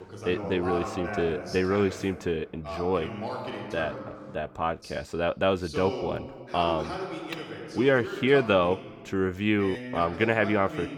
they really seemed to they really seem to enjoy that uh, that podcast so that that was a dope one um, we are here though to review i'm going to have you on for